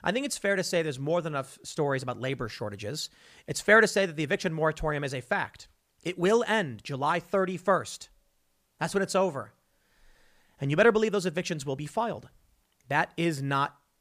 I think it's fair to say there's more than enough stories about labor shortages. It's fair to say that the eviction moratorium is a fact. It will end July 31st. That's when it's over. And you better believe those evictions will be filed. That is not